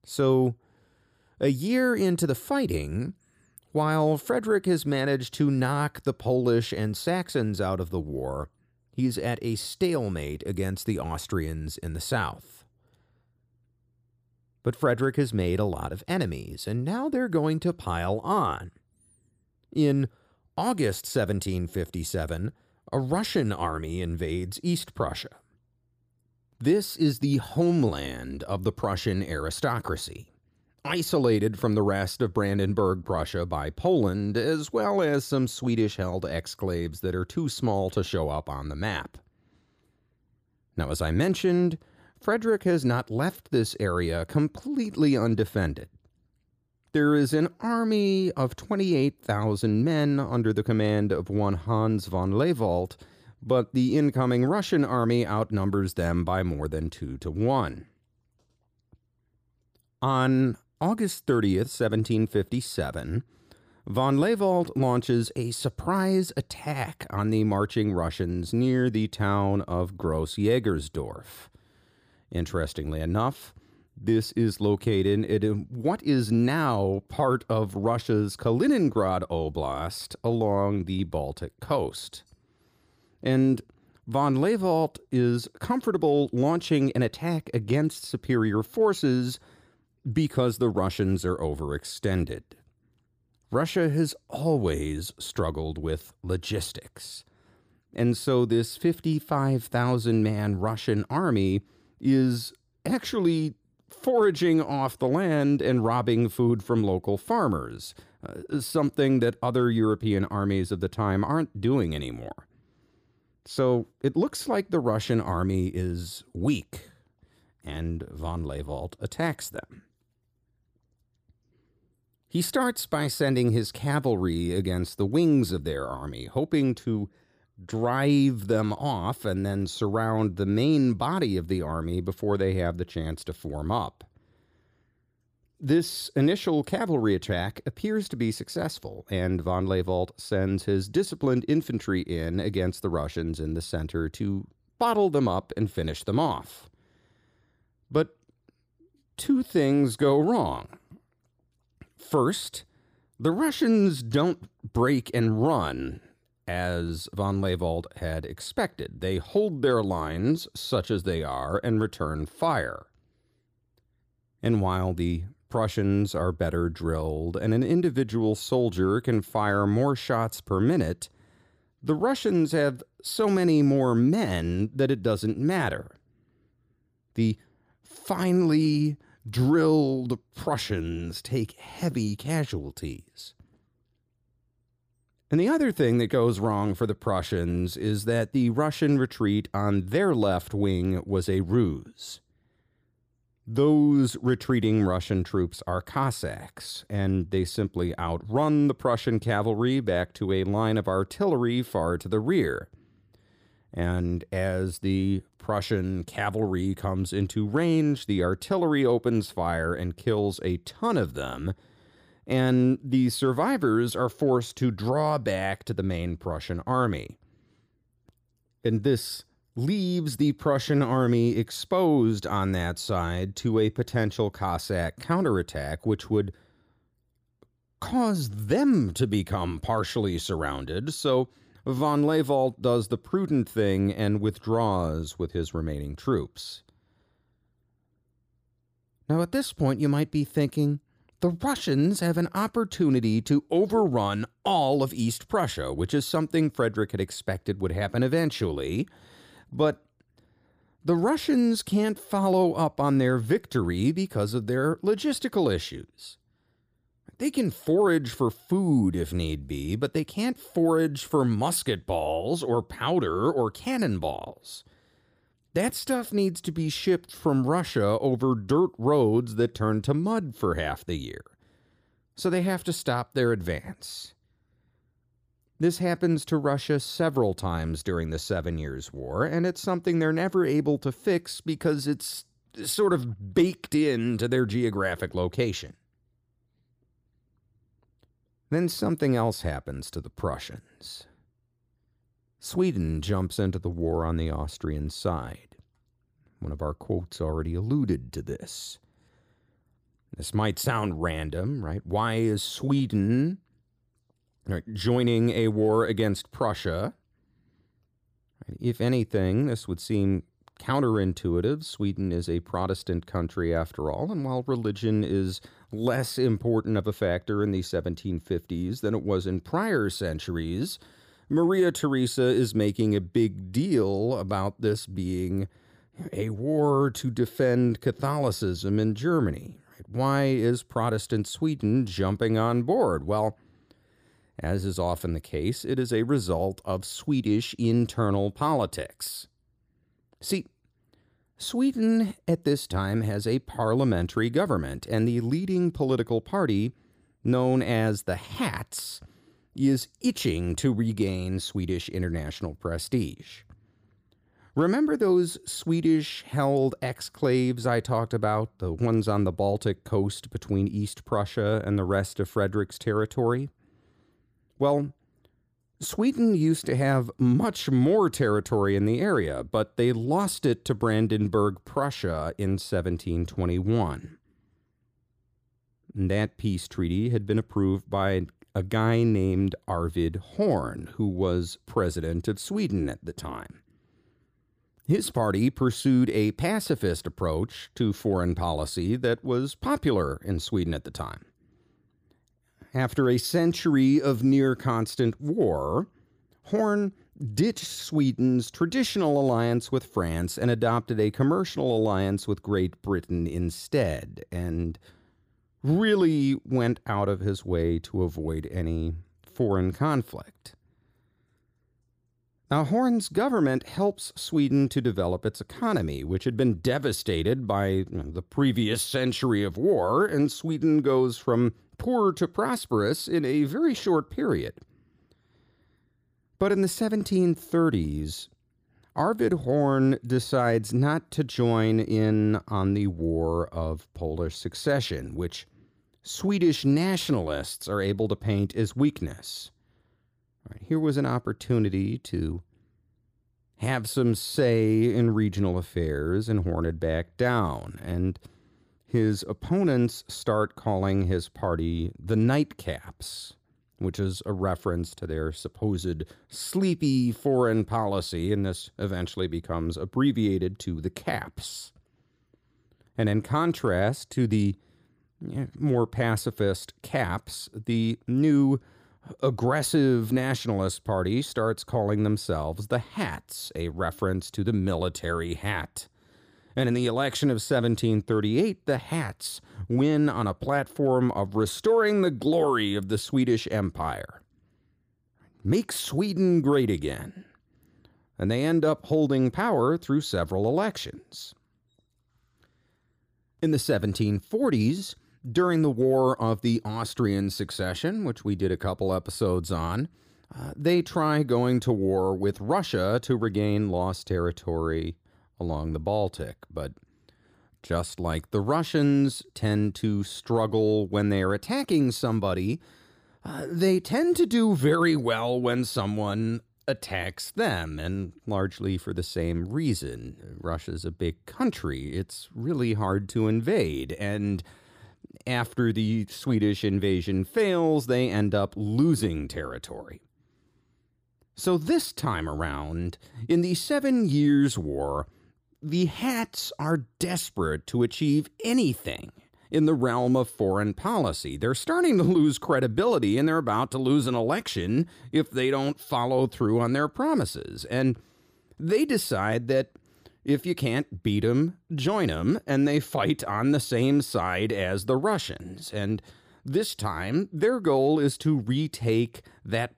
so a year into the fighting while frederick has managed to knock the polish and saxons out of the war he's at a stalemate against the austrians in the south but frederick has made a lot of enemies and now they're going to pile on in August 1757, a Russian army invades East Prussia. This is the homeland of the Prussian aristocracy, isolated from the rest of Brandenburg Prussia by Poland, as well as some Swedish held exclaves that are too small to show up on the map. Now, as I mentioned, Frederick has not left this area completely undefended. There is an army of 28,000 men under the command of one Hans von Levalt, but the incoming Russian army outnumbers them by more than two to one. On August 30th, 1757, von Leewald launches a surprise attack on the marching Russians near the town of Grossjägersdorf. Interestingly enough, this is located in what is now part of russia's kaliningrad oblast along the baltic coast and von levalt is comfortable launching an attack against superior forces because the russians are overextended russia has always struggled with logistics and so this 55,000 man russian army is actually foraging off the land and robbing food from local farmers uh, something that other european armies of the time aren't doing anymore so it looks like the russian army is weak and von levalt attacks them he starts by sending his cavalry against the wings of their army hoping to Drive them off and then surround the main body of the army before they have the chance to form up. This initial cavalry attack appears to be successful, and von Leyvault sends his disciplined infantry in against the Russians in the center to bottle them up and finish them off. But two things go wrong. First, the Russians don't break and run. As von Leyvault had expected, they hold their lines such as they are and return fire. And while the Prussians are better drilled and an individual soldier can fire more shots per minute, the Russians have so many more men that it doesn't matter. The finely drilled Prussians take heavy casualties. And the other thing that goes wrong for the Prussians is that the Russian retreat on their left wing was a ruse. Those retreating Russian troops are Cossacks, and they simply outrun the Prussian cavalry back to a line of artillery far to the rear. And as the Prussian cavalry comes into range, the artillery opens fire and kills a ton of them. And the survivors are forced to draw back to the main Prussian army. And this leaves the Prussian army exposed on that side to a potential Cossack counterattack, which would cause them to become partially surrounded. So von Leyvault does the prudent thing and withdraws with his remaining troops. Now, at this point, you might be thinking. The Russians have an opportunity to overrun all of East Prussia, which is something Frederick had expected would happen eventually. But the Russians can't follow up on their victory because of their logistical issues. They can forage for food if need be, but they can't forage for musket balls or powder or cannonballs. That stuff needs to be shipped from Russia over dirt roads that turn to mud for half the year. So they have to stop their advance. This happens to Russia several times during the Seven Years' War, and it's something they're never able to fix because it's sort of baked into their geographic location. Then something else happens to the Prussians. Sweden jumps into the war on the Austrian side. One of our quotes already alluded to this. This might sound random, right? Why is Sweden joining a war against Prussia? If anything, this would seem counterintuitive. Sweden is a Protestant country after all, and while religion is less important of a factor in the 1750s than it was in prior centuries, Maria Theresa is making a big deal about this being a war to defend Catholicism in Germany. Why is Protestant Sweden jumping on board? Well, as is often the case, it is a result of Swedish internal politics. See, Sweden at this time has a parliamentary government, and the leading political party known as the Hats. Is itching to regain Swedish international prestige. Remember those Swedish held exclaves I talked about, the ones on the Baltic coast between East Prussia and the rest of Frederick's territory? Well, Sweden used to have much more territory in the area, but they lost it to Brandenburg Prussia in 1721. And that peace treaty had been approved by a guy named Arvid Horn who was president of Sweden at the time. His party pursued a pacifist approach to foreign policy that was popular in Sweden at the time. After a century of near constant war, Horn ditched Sweden's traditional alliance with France and adopted a commercial alliance with Great Britain instead and Really went out of his way to avoid any foreign conflict. Now, Horn's government helps Sweden to develop its economy, which had been devastated by you know, the previous century of war, and Sweden goes from poor to prosperous in a very short period. But in the 1730s, Arvid Horn decides not to join in on the War of Polish Succession, which Swedish nationalists are able to paint as weakness. All right, here was an opportunity to have some say in regional affairs and horn it back down. And his opponents start calling his party the Nightcaps, which is a reference to their supposed sleepy foreign policy, and this eventually becomes abbreviated to the caps. And in contrast to the more pacifist caps, the new aggressive nationalist party starts calling themselves the Hats, a reference to the military hat. And in the election of 1738, the Hats win on a platform of restoring the glory of the Swedish Empire. Make Sweden great again. And they end up holding power through several elections. In the 1740s, during the War of the Austrian Succession, which we did a couple episodes on, uh, they try going to war with Russia to regain lost territory along the Baltic. But just like the Russians tend to struggle when they are attacking somebody, uh, they tend to do very well when someone attacks them, and largely for the same reason. Russia's a big country, it's really hard to invade. And after the Swedish invasion fails, they end up losing territory. So, this time around, in the Seven Years' War, the Hats are desperate to achieve anything in the realm of foreign policy. They're starting to lose credibility and they're about to lose an election if they don't follow through on their promises. And they decide that. If you can't beat them, join them, and they fight on the same side as the Russians. And this time, their goal is to retake that